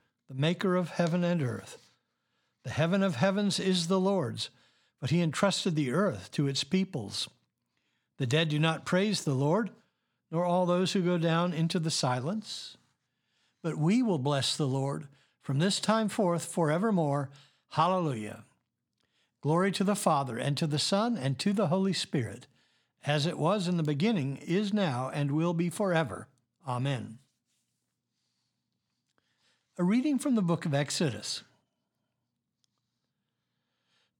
the maker of heaven and earth. The heaven of heavens is the Lord's, but he entrusted the earth to its peoples. The dead do not praise the Lord, nor all those who go down into the silence. But we will bless the Lord from this time forth forevermore. Hallelujah. Glory to the Father, and to the Son, and to the Holy Spirit, as it was in the beginning, is now, and will be forever. Amen. A reading from the book of Exodus